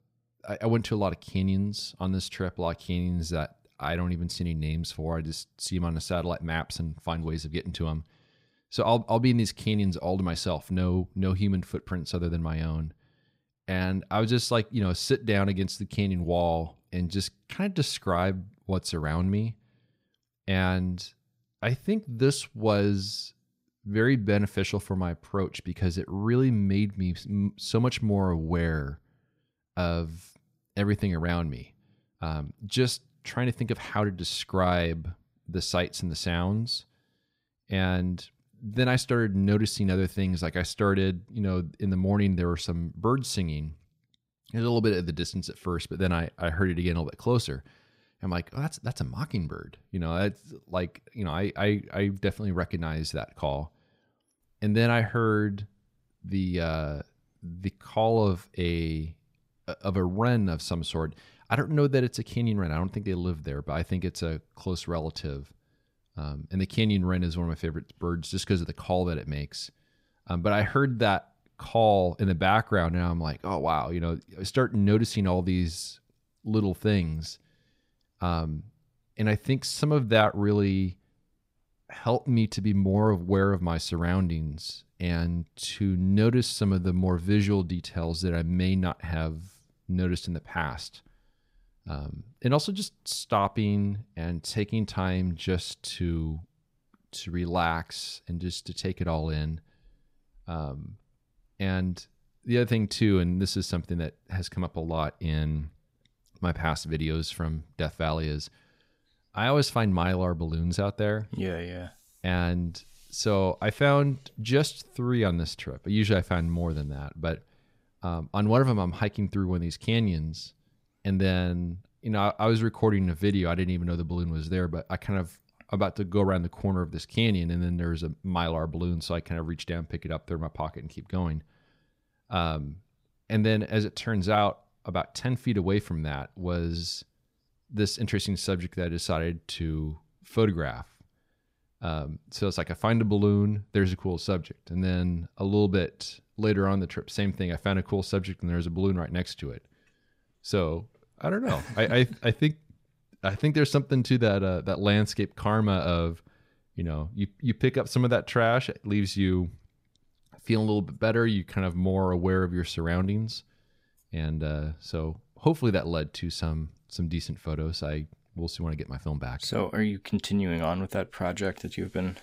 I, I went to a lot of canyons on this trip, a lot of canyons that I don't even see any names for. I just see them on the satellite maps and find ways of getting to them. So I'll, I'll be in these canyons all to myself. No, no human footprints other than my own and i was just like you know sit down against the canyon wall and just kind of describe what's around me and i think this was very beneficial for my approach because it really made me so much more aware of everything around me um, just trying to think of how to describe the sights and the sounds and then I started noticing other things. Like I started, you know, in the morning there were some birds singing. It was a little bit at the distance at first, but then I I heard it again a little bit closer. I'm like, oh, that's that's a mockingbird. You know, it's like, you know, I I I definitely recognize that call. And then I heard the uh the call of a of a wren of some sort. I don't know that it's a canyon wren. I don't think they live there, but I think it's a close relative. Um, and the canyon wren is one of my favorite birds just because of the call that it makes. Um, but I heard that call in the background, and I'm like, oh, wow. You know, I start noticing all these little things. Um, and I think some of that really helped me to be more aware of my surroundings and to notice some of the more visual details that I may not have noticed in the past. Um, and also just stopping and taking time just to to relax and just to take it all in um and the other thing too and this is something that has come up a lot in my past videos from death valley is i always find mylar balloons out there yeah yeah and so i found just three on this trip usually i find more than that but um, on one of them i'm hiking through one of these canyons and then you know, I was recording a video. I didn't even know the balloon was there, but I kind of about to go around the corner of this canyon, and then there was a mylar balloon. So I kind of reached down, pick it up, through in my pocket, and keep going. Um, and then, as it turns out, about ten feet away from that was this interesting subject that I decided to photograph. Um, so it's like I find a balloon, there's a cool subject, and then a little bit later on the trip, same thing. I found a cool subject, and there's a balloon right next to it. So I don't know. I, I, I think I think there's something to that uh, that landscape karma of, you know, you, you pick up some of that trash, it leaves you feeling a little bit better. You kind of more aware of your surroundings, and uh, so hopefully that led to some some decent photos. I will see want to get my film back. So are you continuing on with that project that you've been